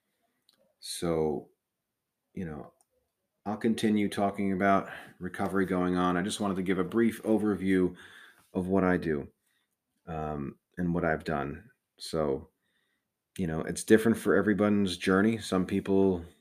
So, you know, I'll continue talking about recovery going on. I just wanted to give a brief overview of what I do um, and what I've done. So, you know, it's different for everyone's journey. Some people